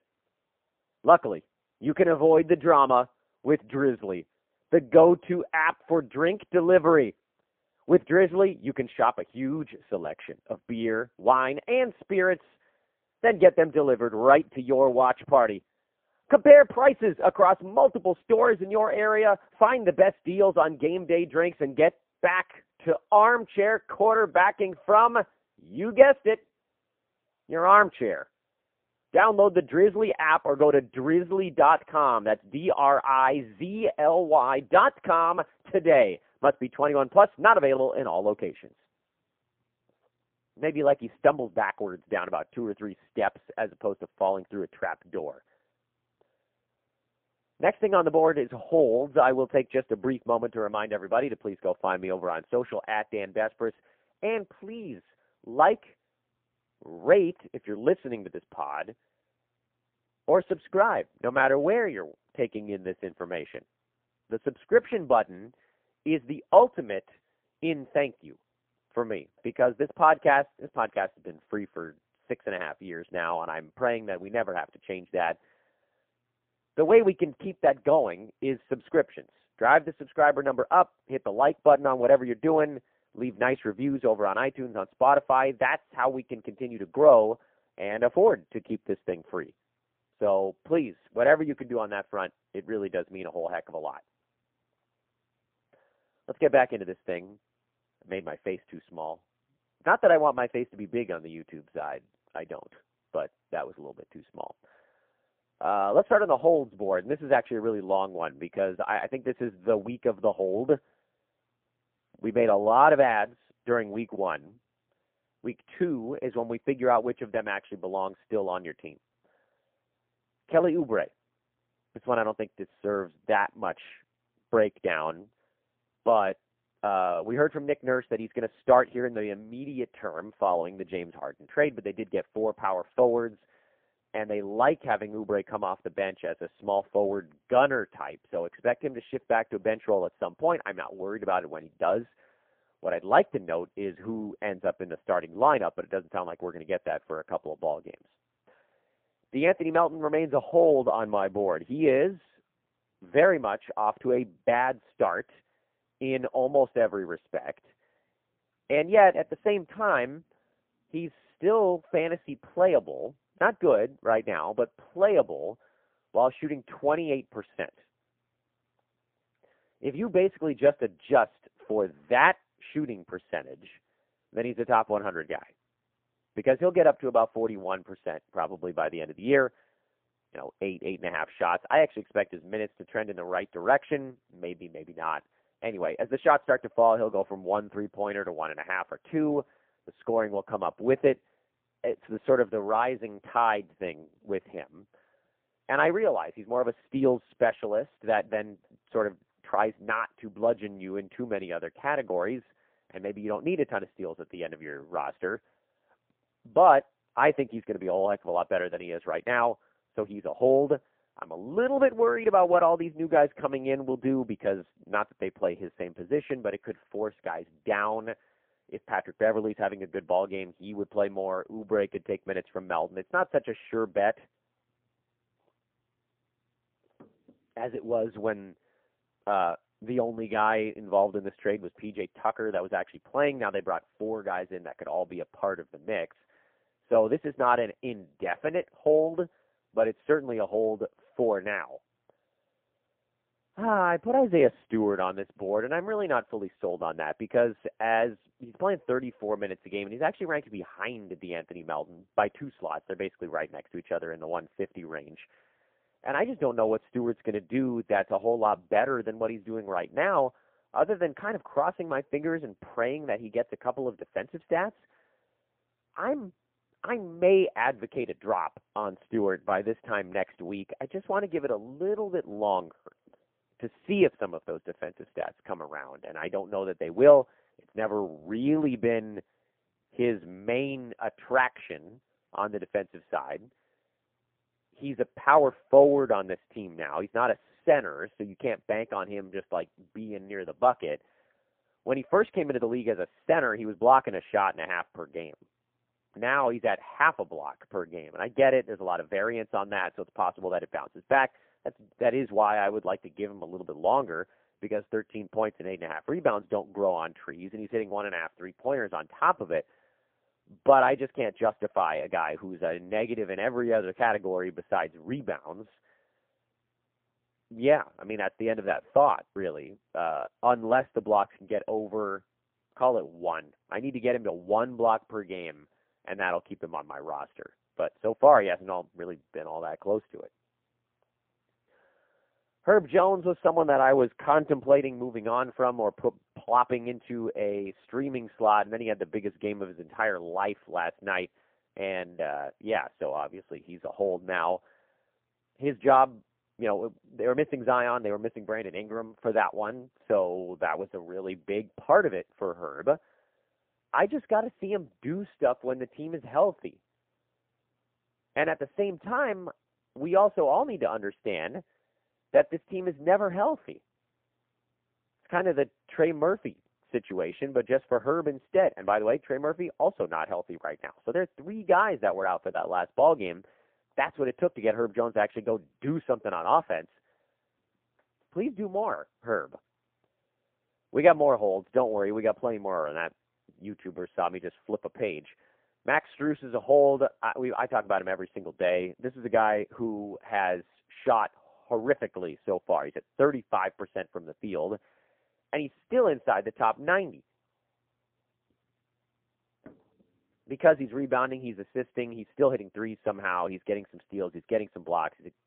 Luckily, you can avoid the drama with Drizzly, the go to app for drink delivery. With Drizzly, you can shop a huge selection of beer, wine, and spirits, then get them delivered right to your watch party. Compare prices across multiple stores in your area, find the best deals on game day drinks, and get back to armchair quarterbacking from, you guessed it, your armchair. Download the Drizzly app or go to drizzly.com. That's D R I Z L Y.com today. Must be 21 plus, not available in all locations. Maybe like he stumbles backwards down about two or three steps as opposed to falling through a trap door. Next thing on the board is holds. I will take just a brief moment to remind everybody to please go find me over on social at Dan Vesperus and please like rate if you're listening to this pod or subscribe no matter where you're taking in this information the subscription button is the ultimate in thank you for me because this podcast this podcast has been free for six and a half years now and i'm praying that we never have to change that the way we can keep that going is subscriptions drive the subscriber number up hit the like button on whatever you're doing Leave nice reviews over on iTunes, on Spotify. That's how we can continue to grow and afford to keep this thing free. So please, whatever you can do on that front, it really does mean a whole heck of a lot. Let's get back into this thing. I made my face too small. Not that I want my face to be big on the YouTube side, I don't, but that was a little bit too small. Uh, let's start on the holds board. And this is actually a really long one because I, I think this is the week of the hold. We made a lot of ads during week one. Week two is when we figure out which of them actually belongs still on your team. Kelly Oubre. This one I don't think deserves that much breakdown, but uh, we heard from Nick Nurse that he's going to start here in the immediate term following the James Harden trade, but they did get four power forwards and they like having Ubre come off the bench as a small forward gunner type so expect him to shift back to a bench role at some point i'm not worried about it when he does what i'd like to note is who ends up in the starting lineup but it doesn't sound like we're going to get that for a couple of ball games deanthony melton remains a hold on my board he is very much off to a bad start in almost every respect and yet at the same time he's still fantasy playable not good right now, but playable while shooting 28%. If you basically just adjust for that shooting percentage, then he's a top 100 guy because he'll get up to about 41% probably by the end of the year. You know, eight, eight and a half shots. I actually expect his minutes to trend in the right direction. Maybe, maybe not. Anyway, as the shots start to fall, he'll go from one three pointer to one and a half or two. The scoring will come up with it. It's the sort of the rising tide thing with him. And I realize he's more of a steals specialist that then sort of tries not to bludgeon you in too many other categories. And maybe you don't need a ton of steals at the end of your roster. But I think he's going to be a whole heck of a lot better than he is right now. So he's a hold. I'm a little bit worried about what all these new guys coming in will do because not that they play his same position, but it could force guys down. If Patrick Beverly's having a good ball game, he would play more. Oubre could take minutes from Melton. It's not such a sure bet as it was when uh, the only guy involved in this trade was P.J. Tucker that was actually playing. Now they brought four guys in that could all be a part of the mix. So this is not an indefinite hold, but it's certainly a hold for now. Ah, i put isaiah stewart on this board and i'm really not fully sold on that because as he's playing 34 minutes a game and he's actually ranked behind the anthony meldon by two slots they're basically right next to each other in the 150 range and i just don't know what stewart's going to do that's a whole lot better than what he's doing right now other than kind of crossing my fingers and praying that he gets a couple of defensive stats I'm, i may advocate a drop on stewart by this time next week i just want to give it a little bit longer to see if some of those defensive stats come around. And I don't know that they will. It's never really been his main attraction on the defensive side. He's a power forward on this team now. He's not a center, so you can't bank on him just like being near the bucket. When he first came into the league as a center, he was blocking a shot and a half per game. Now he's at half a block per game. And I get it. There's a lot of variance on that, so it's possible that it bounces back. That's that is why I would like to give him a little bit longer because 13 points and eight and a half rebounds don't grow on trees, and he's hitting one and a half three pointers on top of it. But I just can't justify a guy who's a negative in every other category besides rebounds. Yeah, I mean that's the end of that thought, really. Uh, unless the blocks can get over, call it one. I need to get him to one block per game, and that'll keep him on my roster. But so far he hasn't all really been all that close to it. Herb Jones was someone that I was contemplating moving on from or put plopping into a streaming slot. And then he had the biggest game of his entire life last night. And uh, yeah, so obviously he's a hold now. His job, you know, they were missing Zion. They were missing Brandon Ingram for that one. So that was a really big part of it for Herb. I just got to see him do stuff when the team is healthy. And at the same time, we also all need to understand that this team is never healthy it's kind of the trey murphy situation but just for herb instead and by the way trey murphy also not healthy right now so there are three guys that were out for that last ball game that's what it took to get herb jones to actually go do something on offense please do more herb we got more holds don't worry we got plenty more and that youtuber saw me just flip a page max Struess is a hold I, we, I talk about him every single day this is a guy who has shot Horrifically so far. He's at 35% from the field and he's still inside the top 90. Because he's rebounding, he's assisting, he's still hitting threes somehow, he's getting some steals, he's getting some blocks, he's a